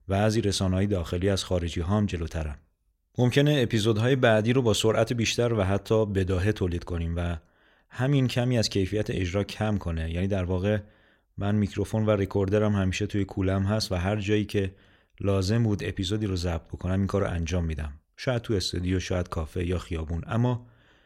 بعضی رسانه داخلی از خارجی ها هم جلوترن ممکنه اپیزودهای بعدی رو با سرعت بیشتر و حتی بداهه تولید کنیم و همین کمی از کیفیت اجرا کم کنه یعنی در واقع من میکروفون و ریکوردرم همیشه توی کولم هست و هر جایی که لازم بود اپیزودی رو ضبط بکنم این کار کارو انجام میدم شاید تو استودیو شاید کافه یا خیابون اما